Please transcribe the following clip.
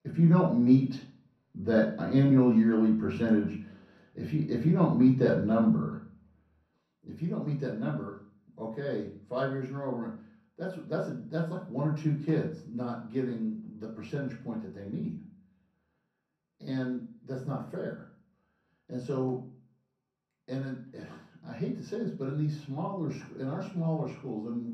if you don't meet that annual yearly percentage, if you, if you don't meet that number, if you don't meet that number, okay, five years in a row, we're going, that's, that's a, that's like one or two kids not getting the percentage point that they need. And that's not fair. And so, and it, I hate to say this, but in these smaller, in our smaller schools, and